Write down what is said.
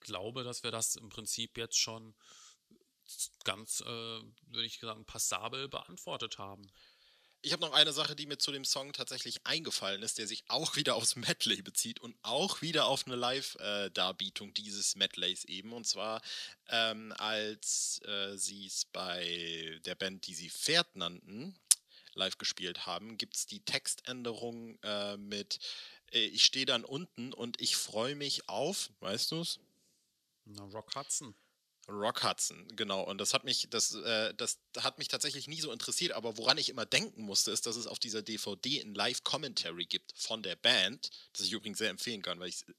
glaube, dass wir das im Prinzip jetzt schon ganz, äh, würde ich sagen, passabel beantwortet haben. Ich habe noch eine Sache, die mir zu dem Song tatsächlich eingefallen ist, der sich auch wieder aufs Medley bezieht und auch wieder auf eine Live-Darbietung dieses Medleys eben. Und zwar, ähm, als äh, sie es bei der Band, die sie Pferd nannten, live gespielt haben, gibt es die Textänderung äh, mit, äh, ich stehe dann unten und ich freue mich auf. Weißt du es? Rock Hudson. Rock Hudson, genau. Und das hat, mich, das, äh, das hat mich tatsächlich nie so interessiert, aber woran ich immer denken musste, ist, dass es auf dieser DVD ein Live-Commentary gibt von der Band, das ich übrigens sehr empfehlen kann, weil ich es